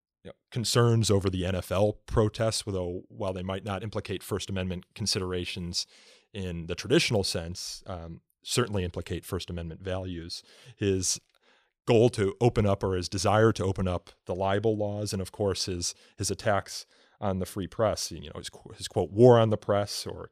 you know, concerns over the NFL protests, although while they might not implicate First Amendment considerations in the traditional sense. Um, certainly implicate first amendment values his goal to open up or his desire to open up the libel laws and of course his, his attacks on the free press you know his, his quote war on the press or